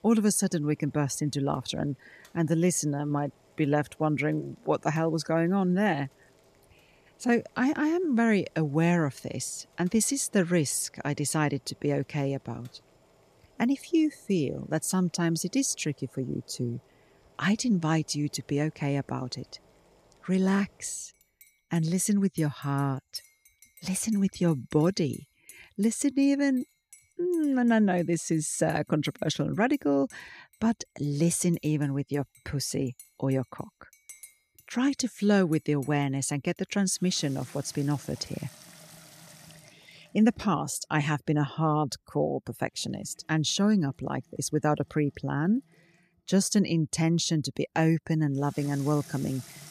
All of a sudden, we can burst into laughter, and, and the listener might be left wondering what the hell was going on there. So, I, I am very aware of this, and this is the risk I decided to be okay about. And if you feel that sometimes it is tricky for you to, I'd invite you to be okay about it. Relax and listen with your heart, listen with your body, listen even. And I know this is uh, controversial and radical, but listen even with your pussy or your cock. Try to flow with the awareness and get the transmission of what's been offered here. In the past, I have been a hardcore perfectionist, and showing up like this without a pre plan, just an intention to be open and loving and welcoming,